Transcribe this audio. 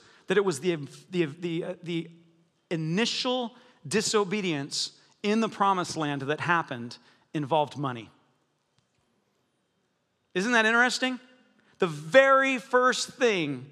that it was the, the, the, uh, the initial disobedience in the promised land that happened involved money isn't that interesting the very first thing